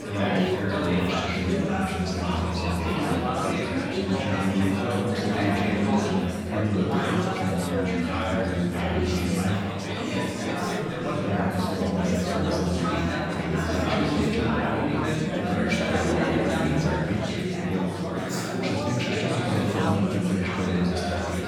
ja w niej wprost wybierasz też źródła, które się nie zgadzają z innymi źródłami, które obserwujesz. To znaczy, jeżeli obserwujesz na Twitterze lunatyków, czyli ludzi, którzy byli zaangażowani w lunę, to dobrym i zdrowym mechanizmem jest znalezienie ludzi, którzy wręcz ich zwalczają i wręcz trolują i ganiają za nimi, bo... Przez większość czasu prawdopodobnie i tak będziesz po jednej ze stron, tak